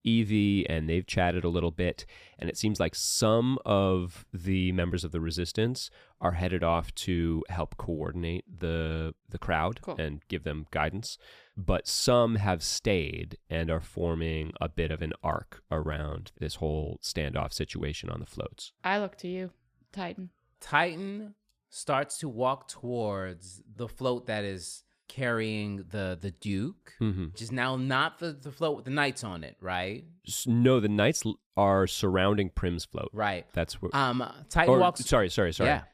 Evie and they've chatted a little bit, and it seems like some of the members of the resistance are headed off to help coordinate the the crowd cool. and give them guidance, but some have stayed and are forming a bit of an arc around this whole standoff situation on the floats. I look to you, Titan. Titan starts to walk towards the float that is carrying the the duke, mm-hmm. which is now not the float with the knights on it, right? No, the knights are surrounding Prim's float. Right. That's where... Um, Titan or, walks... Sorry, sorry, sorry. Yeah.